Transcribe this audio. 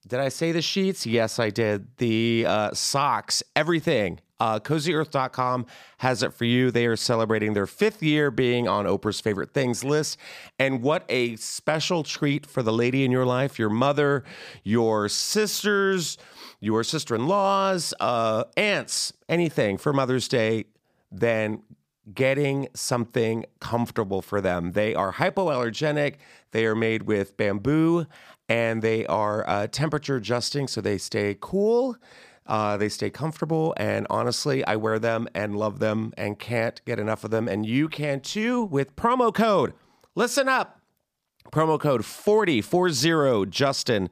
did I say the sheets? Yes, I did. The uh, socks, everything. Uh, cozyearth.com has it for you they are celebrating their fifth year being on oprah's favorite things list and what a special treat for the lady in your life your mother your sisters your sister-in-law's uh, aunts anything for mother's day than getting something comfortable for them they are hypoallergenic they are made with bamboo and they are uh, temperature adjusting so they stay cool uh, they stay comfortable, and honestly, I wear them and love them and can't get enough of them. And you can too with promo code. Listen up, promo code forty four zero Justin